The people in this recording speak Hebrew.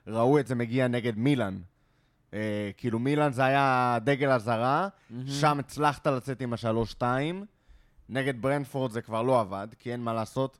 ראו את זה מגיע נגד מילן. Uh, כאילו מילן זה היה דגל הזרה, mm-hmm. שם הצלחת לצאת עם השלוש-שתיים, נגד ברנפורד זה כבר לא עבד, כי אין מה לעשות.